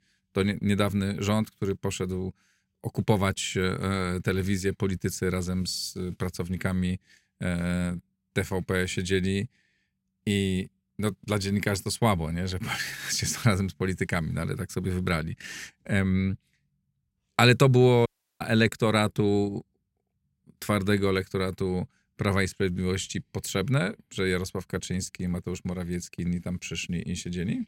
To niedawny rząd, który poszedł okupować telewizję. Politycy razem z pracownikami TVP siedzieli i no, dla dziennikarzy to słabo, nie? że się są razem z politykami, no, ale tak sobie wybrali. Ale to było elektoratu, twardego elektoratu, Prawa i Sprawiedliwości potrzebne, że Jarosław Kaczyński Mateusz Morawiecki inni tam przyszli i siedzieli?